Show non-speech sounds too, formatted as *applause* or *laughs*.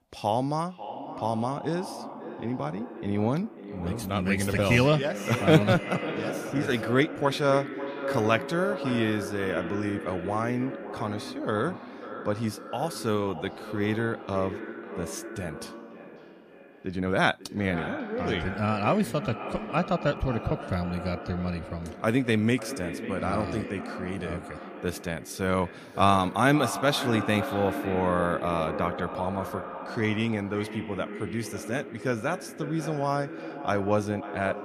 Palma Palma is? Anybody? Anyone? No, makes, not making makes the bill. Yes. *laughs* <I wanna. laughs> yes. He's he a great Porsche collector. He is a, I believe, a wine connoisseur, mm-hmm. but he's also the creator of the Stent. Did you know that Manny? Oh, really? I, did, uh, I always thought that I thought that sort of Cook family got their money from. I think they make stents, but uh, I don't think they created okay. the stent. So um, I'm especially thankful for uh, Dr. Palma for creating and those people that produced the stent because that's the reason why I wasn't at